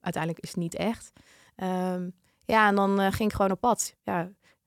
uiteindelijk is het niet echt. Um, ja, en dan uh, ging ik gewoon op pad. Ja,